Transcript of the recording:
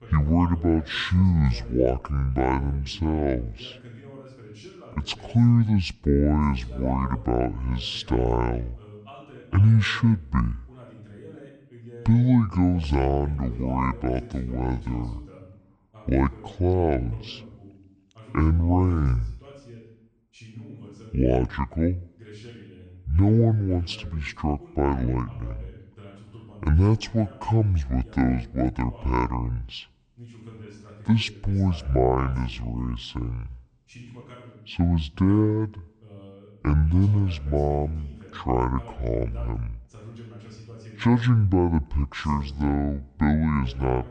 He worried about shoes walking by themselves. It's clear this boy is worried about his style, and he should be. Billy goes on to worry about the weather, like clouds and rain. Logical? No one wants to be struck by lightning, and that's what comes with those weather patterns. This boy's mind is racing. So, his dad and then his mom try to calm him. Judging by the pictures, though, Billy is not